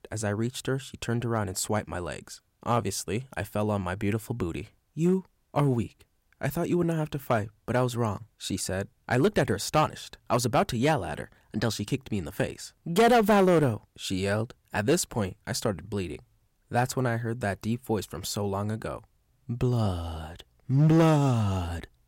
As I reached her, she turned around and swiped my legs. Obviously, I fell on my beautiful booty. You are weak. I thought you would not have to fight, but I was wrong. She said. I looked at her astonished. I was about to yell at her until she kicked me in the face. Get up, Valodo! She yelled. At this point, I started bleeding. That's when I heard that deep voice from so long ago. Blood, blood,